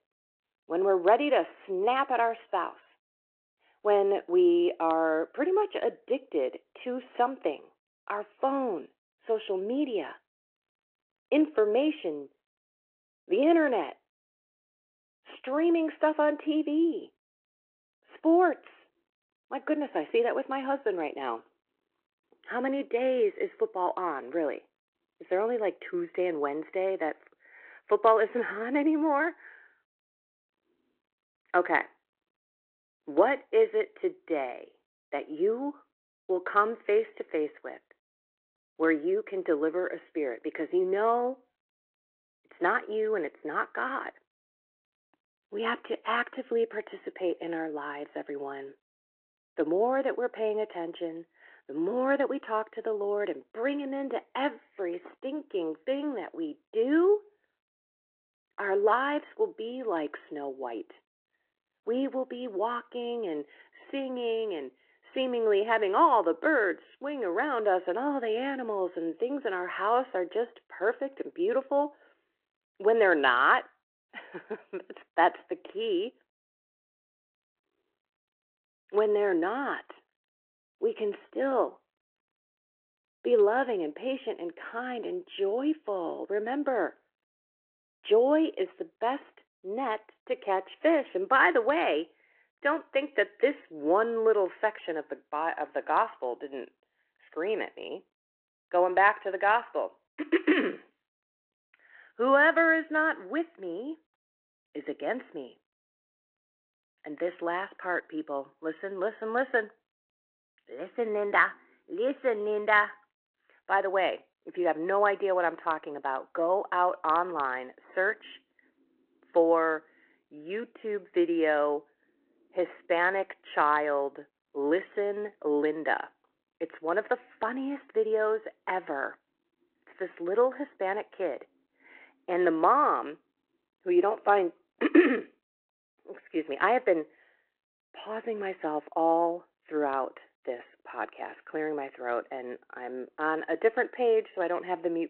when we're ready to snap at our spouse, when we are pretty much addicted to something our phone, social media, information, the internet. Streaming stuff on TV, sports. My goodness, I see that with my husband right now. How many days is football on, really? Is there only like Tuesday and Wednesday that f- football isn't on anymore? Okay. What is it today that you will come face to face with where you can deliver a spirit? Because you know it's not you and it's not God. We have to actively participate in our lives, everyone. The more that we're paying attention, the more that we talk to the Lord and bring Him into every stinking thing that we do, our lives will be like Snow White. We will be walking and singing and seemingly having all the birds swing around us and all the animals and things in our house are just perfect and beautiful when they're not. that's That's the key. When they're not, we can still be loving and patient and kind and joyful. Remember, joy is the best net to catch fish. And by the way, don't think that this one little section of the of the gospel didn't scream at me. going back to the gospel. Whoever is not with me is against me. And this last part, people, listen, listen, listen. Listen, Linda. Listen, Linda. By the way, if you have no idea what I'm talking about, go out online, search for YouTube video Hispanic Child Listen, Linda. It's one of the funniest videos ever. It's this little Hispanic kid. And the mom, who you don't find excuse me, I have been pausing myself all throughout this podcast, clearing my throat and I'm on a different page so I don't have the